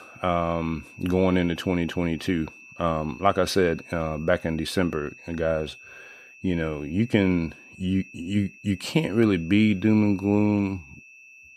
um going into 2022 um like i said uh back in december guys you know you can you you you can't really be doom and gloom